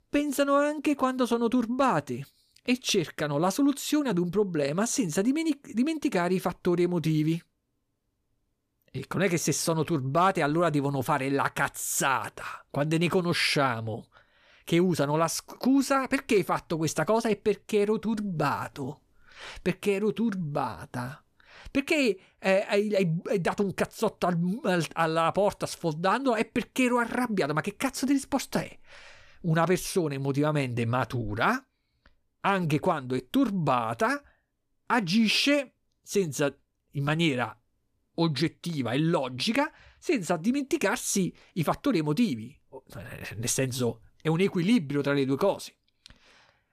Pensano anche quando sono turbate e cercano la soluzione ad un problema senza dimentic- dimenticare i fattori emotivi. Ecco, non è che se sono turbate allora devono fare la cazzata, quando ne conosciamo che usano la scusa perché hai fatto questa cosa è perché ero turbato perché ero turbata perché eh, hai, hai dato un cazzotto al, al, alla porta sfondando è perché ero arrabbiato ma che cazzo di risposta è? una persona emotivamente matura anche quando è turbata agisce senza, in maniera oggettiva e logica senza dimenticarsi i fattori emotivi nel senso è un equilibrio tra le due cose.